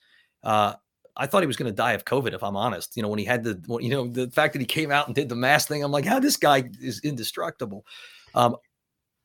I thought he was going to die of COVID. If I'm honest, you know, when he had the, you know, the fact that he came out and did the mass thing, I'm like, how oh, this guy is indestructible." Um,